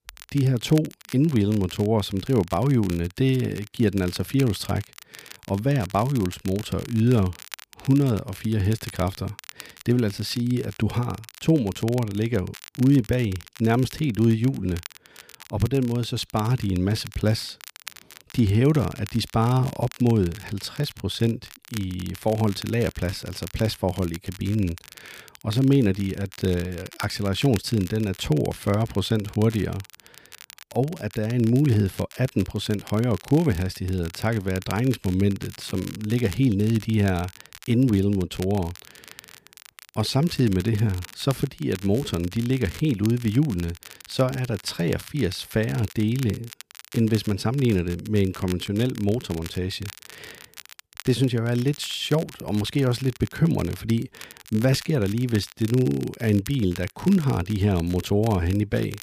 de her to in-wheel motorer som driver baghjulene, det giver den altså firehjulstræk, og hver baghjulsmotor yder 104 hestekræfter. Det vil altså sige at du har to motorer der ligger ude i bag, nærmest helt ude i hjulene. Og på den måde så sparer de en masse plads. De hævder at de sparer op mod 50% i forhold til lagerplads, altså pladsforhold i kabinen. Og så mener de at accelerationstiden den er 42% hurtigere og at der er en mulighed for 18% højere kurvehastigheder takket være drejningsmomentet som ligger helt nede i de her in motorer. Og samtidig med det her, så fordi at motoren, de ligger helt ude ved hjulene, så er der 83 færre dele end hvis man sammenligner det med en konventionel motormontage. Det synes jeg er lidt sjovt, og måske også lidt bekymrende, fordi hvad sker der lige, hvis det nu er en bil, der kun har de her motorer hen i bag,